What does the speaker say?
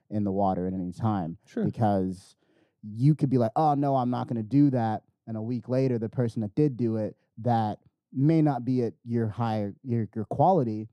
in the water at any time, sure. because you could be like, "Oh no, I'm not gonna do that." And a week later, the person that did do it that may not be at your higher your, your quality.